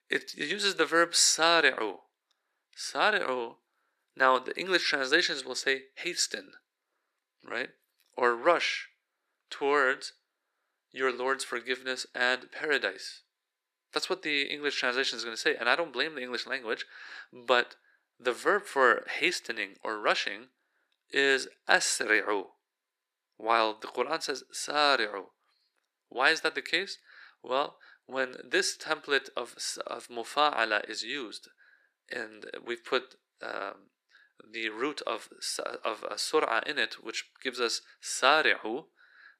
133. It uses the verb Sareo Now, the English translations will say hasten, right? Or rush towards your Lord's forgiveness and paradise. That's what the English translation is going to say. And I don't blame the English language, but the verb for hastening or rushing is asri'u while the quran says sari'u why is that the case well when this template of of mufaala is used and we put um, the root of of surah in it which gives us sari'u